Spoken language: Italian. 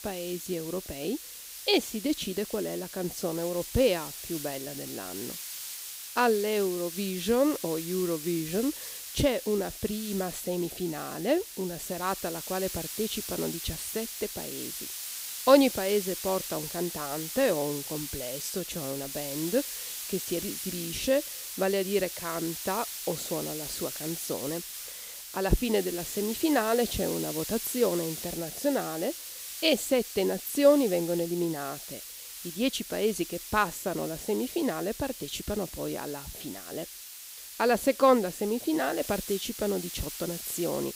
paesi europei e si decide qual è la canzone europea più bella dell'anno. All'Eurovision o Eurovision c'è una prima semifinale, una serata alla quale partecipano 17 paesi. Ogni paese porta un cantante o un complesso, cioè una band, che si esibisce, vale a dire canta o suona la sua canzone. Alla fine della semifinale c'è una votazione internazionale e sette nazioni vengono eliminate. I dieci paesi che passano la semifinale partecipano poi alla finale. Alla seconda semifinale partecipano 18 nazioni.